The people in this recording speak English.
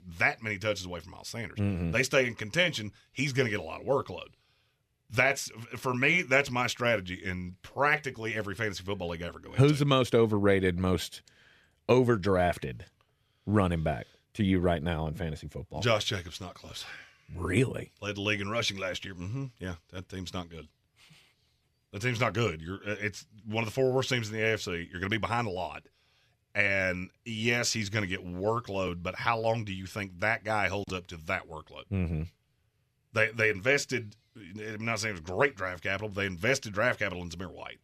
that many touches away from Miles Sanders. Mm-hmm. They stay in contention. He's going to get a lot of workload. That's for me. That's my strategy in practically every fantasy football league I ever go into. Who's the most overrated, most overdrafted running back to you right now in fantasy football? Josh Jacobs, not close. Really? Played the league in rushing last year. Mm-hmm. Yeah, that team's not good. That team's not good. You're It's one of the four worst teams in the AFC. You're going to be behind a lot. And yes, he's going to get workload, but how long do you think that guy holds up to that workload? Mm-hmm. They they invested, I'm not saying it was great draft capital, but they invested draft capital in Zemir